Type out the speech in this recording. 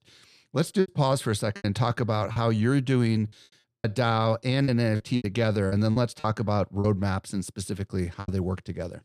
let's just pause for a second and talk about how you're doing a DAO and an NFT together. And then let's talk about roadmaps and specifically how they work together.